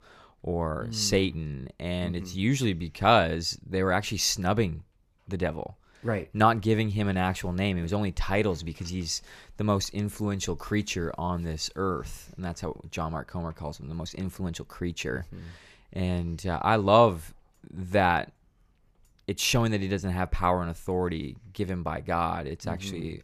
or mm. satan and mm-hmm. it's usually because they were actually snubbing the devil right not giving him an actual name it was only titles because he's the most influential creature on this earth and that's how john mark comer calls him the most influential creature mm-hmm. and uh, i love that it's showing that he doesn't have power and authority given by god it's mm-hmm. actually